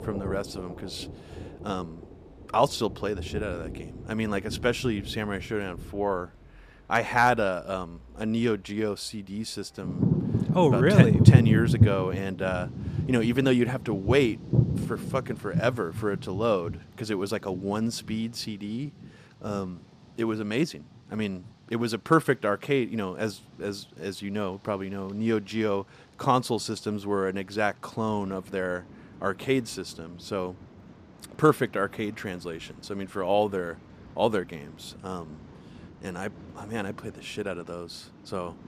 from the rest of them because, um, I'll still play the shit out of that game. I mean, like especially Samurai Showdown Four. I had a um a Neo Geo CD system. Oh about really? Ten, ten years ago, and uh, you know, even though you'd have to wait for fucking forever for it to load because it was like a one-speed CD, um, it was amazing. I mean it was a perfect arcade you know as, as as you know probably know neo geo console systems were an exact clone of their arcade system so perfect arcade translations i mean for all their all their games um, and i oh man i played the shit out of those so